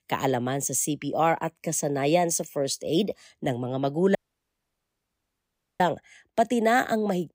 kaalaman sa CPR at kasanayan sa first aid ng mga magulang, pati na ang